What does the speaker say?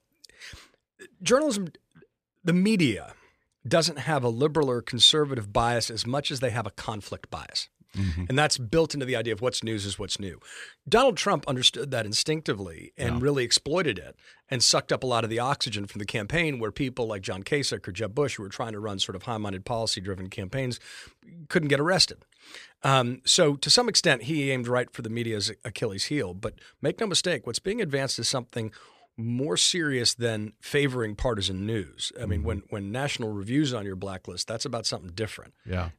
journalism, the media, doesn't have a liberal or conservative bias as much as they have a conflict bias. Mm-hmm. And that's built into the idea of what's news is what's new. Donald Trump understood that instinctively and yeah. really exploited it and sucked up a lot of the oxygen from the campaign where people like John Kasich or Jeb Bush, who were trying to run sort of high-minded policy-driven campaigns, couldn't get arrested. Um, so, to some extent, he aimed right for the media's Achilles' heel. But make no mistake, what's being advanced is something more serious than favoring partisan news. I mm-hmm. mean, when when national review's are on your blacklist, that's about something different.